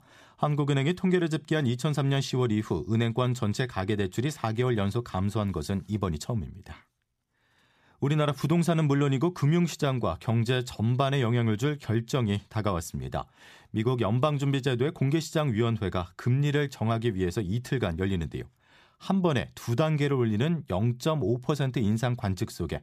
한국은행이 통계를 집계한 2003년 10월 이후 은행권 전체 가계대출이 4개월 연속 감소한 것은 이번이 처음입니다. 우리나라 부동산은 물론이고 금융시장과 경제 전반에 영향을 줄 결정이 다가왔습니다. 미국 연방준비제도의 공개시장위원회가 금리를 정하기 위해서 이틀간 열리는데요. 한 번에 두 단계를 올리는 0.5% 인상 관측 속에